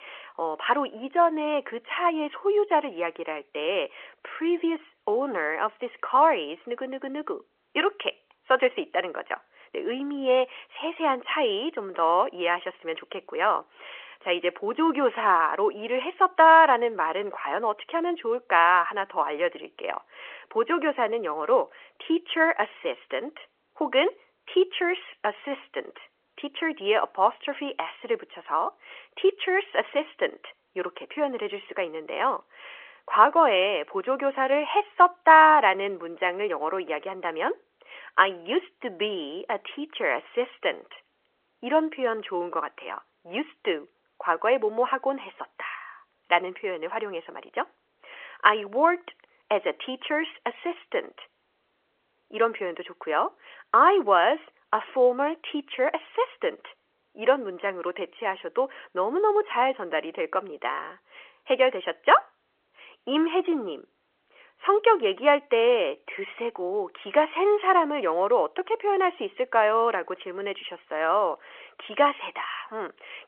바로 이전에 그 차의 소유자를 이야기를 할때 previous owner of this car is 누구누구누구. 누구 누구 이렇게 써줄 수 있다는 거죠. 의미의 세세한 차이 좀더 이해하셨으면 좋겠고요. 자, 이제 보조교사로 일을 했었다 라는 말은 과연 어떻게 하면 좋을까 하나 더 알려드릴게요. 보조교사는 영어로 teacher assistant 혹은 teacher's assistant. teacher 뒤에 apostrophe s를 붙여서 teacher's assistant. 이렇게 표현을 해줄 수가 있는데요. 과거에 보조교사를 했었다 라는 문장을 영어로 이야기한다면 I used to be a teacher assistant 이런 표현 좋은 것 같아요. used to 과거에 뭐뭐 하곤 했었다라는 표현을 활용해서 말이죠. I worked as a teacher's assistant 이런 표현도 좋고요. I was a former teacher assistant 이런 문장으로 대체하셔도 너무너무 잘 전달이 될 겁니다. 해결 되셨죠? 임혜진 님. 성격 얘기할 때, 드세고, 기가 센 사람을 영어로 어떻게 표현할 수 있을까요? 라고 질문해 주셨어요. 기가 세다. 음.